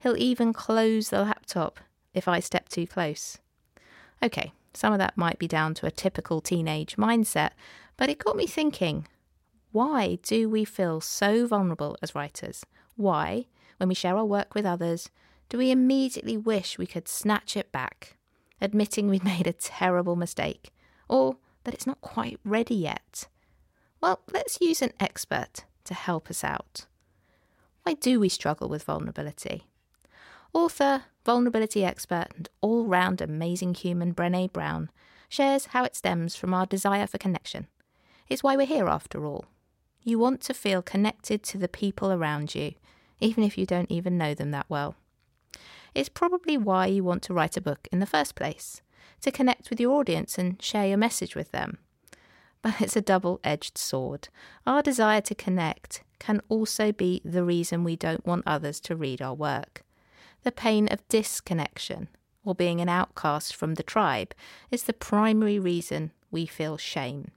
He'll even close the laptop if I step too close. Okay, some of that might be down to a typical teenage mindset, but it got me thinking why do we feel so vulnerable as writers? Why, when we share our work with others, do we immediately wish we could snatch it back, admitting we've made a terrible mistake, or that it's not quite ready yet? Well, let's use an expert to help us out. Why do we struggle with vulnerability? Author, vulnerability expert, and all round amazing human Brene Brown shares how it stems from our desire for connection. It's why we're here, after all. You want to feel connected to the people around you, even if you don't even know them that well. It's probably why you want to write a book in the first place to connect with your audience and share your message with them. But it's a double edged sword. Our desire to connect. Can also be the reason we don't want others to read our work. The pain of disconnection or being an outcast from the tribe is the primary reason we feel shame.